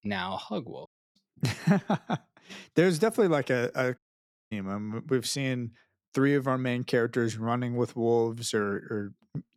now hug wolves. There's definitely like a, a theme. Um, we've seen three of our main characters running with wolves or, or